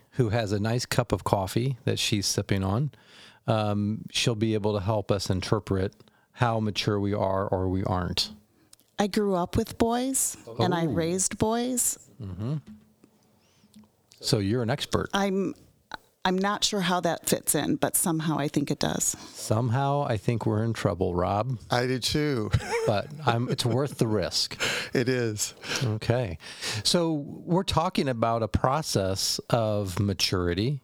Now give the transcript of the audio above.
who has a nice cup of coffee that she's sipping on, um, she'll be able to help us interpret how mature we are or we aren't. I grew up with boys oh. and I raised boys. So you're an expert. I'm I'm not sure how that fits in, but somehow I think it does. Somehow I think we're in trouble, Rob. I do too, but I'm it's worth the risk. It is. Okay. So we're talking about a process of maturity.